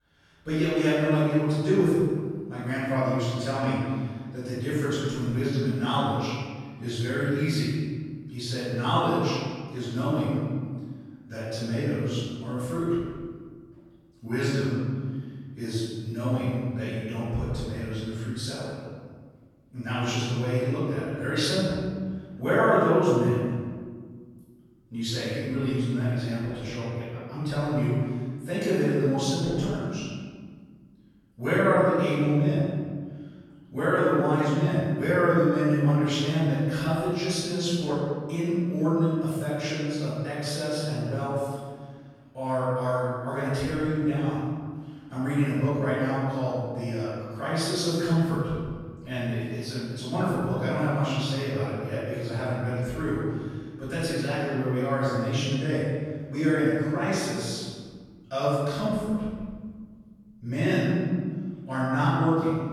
but yet we have no idea what to do with it my grandfather used to tell me that the difference between wisdom and knowledge is very easy he said knowledge is knowing that tomatoes are a fruit wisdom is knowing that you don't put tomatoes in a fruit salad. And that was just the way he looked at it. Very simple. Where are those men? And you say, are you really using that example to show yeah, I'm telling you, think of it in the most simple terms. Where are the able men? Where are the wise men? Where are the men who understand that covetousness for inordinate affections of excess and wealth are, are, are going to tear you down? I'm reading a book right now called The uh, Crisis of Comfort. And it, it's, a, it's a wonderful book. I don't have much to say about it yet because I haven't read it through, but that's exactly where we are as a nation today. We are in a crisis of comfort. Men are not working,